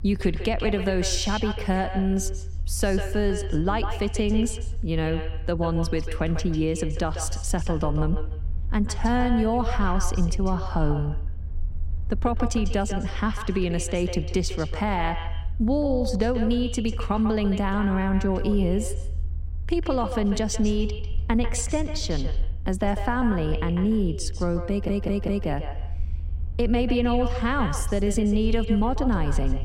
You could get rid of those shabby curtains, sofas, light fittings, you know. The ones with 20 years of dust settled on them, and turn your house into a home. The property doesn't have to be in a state of disrepair, walls don't need to be crumbling down around your ears. People often just need an extension as their family and needs grow bigger. It may be an old house that is in need of modernising.